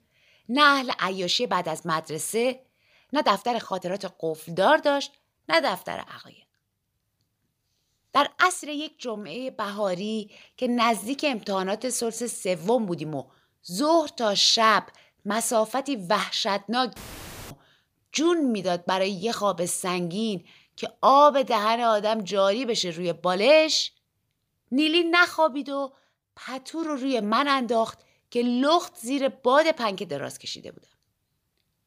نه اهل عیاشی بعد از مدرسه، نه دفتر خاطرات قفلدار داشت نه دفتر عقاید در عصر یک جمعه بهاری که نزدیک امتحانات سلس سوم بودیم و ظهر تا شب مسافتی وحشتناک جون میداد برای یه خواب سنگین که آب دهن آدم جاری بشه روی بالش نیلی نخوابید و پتو رو روی من انداخت که لخت زیر باد پنکه دراز کشیده بود.